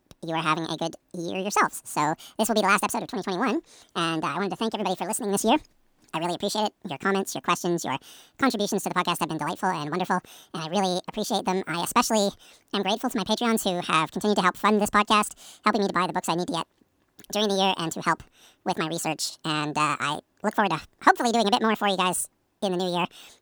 you are having a good year yourselves. So, this will be the last episode of 2021, and uh, I wanted to thank everybody for listening this year. I really appreciate it. Your comments, your questions, your contributions to the podcast have been delightful and wonderful. And I really appreciate them. I especially am grateful to my Patreons who have continued to help fund this podcast, helping me to buy the books I need to get during the year and to help with my research. And uh, I look forward to hopefully doing a bit more for you guys in the new year.